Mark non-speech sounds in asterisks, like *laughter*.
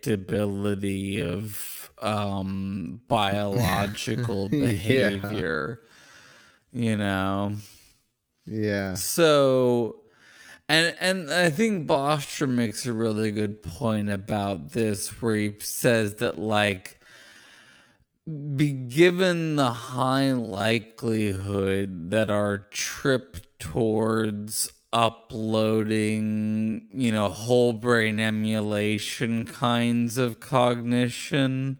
of um biological behavior *laughs* yeah. you know yeah so and and i think Bostrom makes a really good point about this where he says that like be given the high likelihood that our trip towards uploading, you know, whole brain emulation kinds of cognition